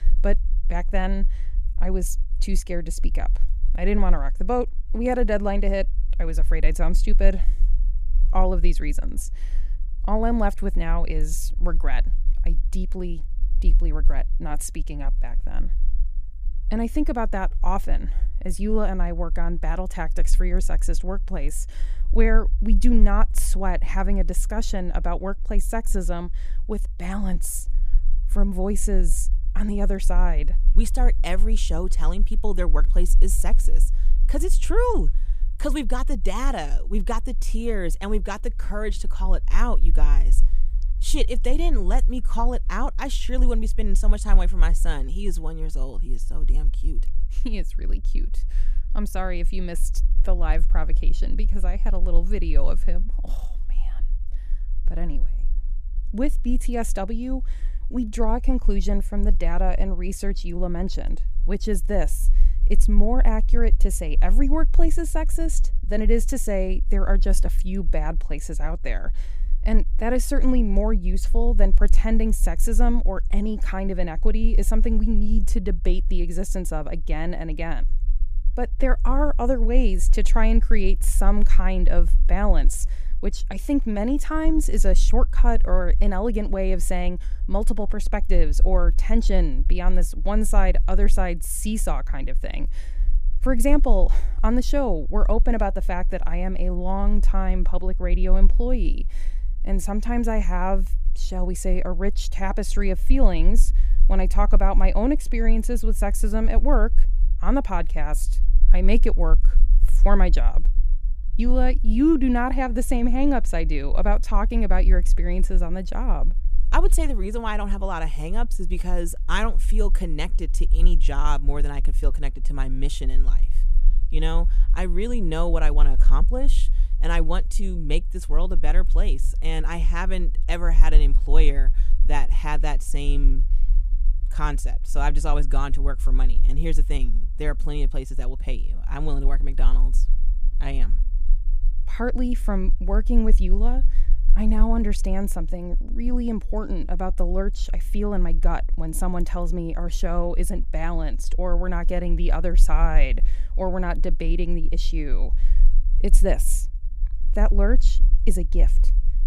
But back then, I was too scared to speak up. I didn't want to rock the boat, we had a deadline to hit. I was afraid I'd sound stupid. All of these reasons. All I'm left with now is regret. I deeply, deeply regret not speaking up back then. And I think about that often as Eula and I work on battle tactics for your sexist workplace, where we do not sweat having a discussion about workplace sexism with balance from voices on the other side. We start every show telling people their workplace is sexist because it's true because we've got the data we've got the tears and we've got the courage to call it out you guys shit if they didn't let me call it out i surely wouldn't be spending so much time away from my son he is one years old he is so damn cute he is really cute i'm sorry if you missed the live provocation because i had a little video of him oh man but anyway with btsw we draw a conclusion from the data and research eula mentioned which is this it's more accurate to say every workplace is sexist than it is to say there are just a few bad places out there. And that is certainly more useful than pretending sexism or any kind of inequity is something we need to debate the existence of again and again. But there are other ways to try and create some kind of balance, which I think many times is a shortcut or inelegant way of saying multiple perspectives or tension beyond this one side, other side seesaw kind of thing. For example, on the show, we're open about the fact that I am a longtime public radio employee. And sometimes I have, shall we say, a rich tapestry of feelings when I talk about my own experiences with sexism at work on the podcast. I make it work for my job. Eula, you do not have the same hang ups I do about talking about your experiences on the job. I would say the reason why I don't have a lot of hang ups is because I don't feel connected to any job more than I could feel connected to my mission in life. You know, I really know what I want to accomplish and I want to make this world a better place. And I haven't ever had an employer that had that same. Concept. So I've just always gone to work for money. And here's the thing there are plenty of places that will pay you. I'm willing to work at McDonald's. I am. Partly from working with Eula, I now understand something really important about the lurch I feel in my gut when someone tells me our show isn't balanced or we're not getting the other side or we're not debating the issue. It's this that lurch is a gift,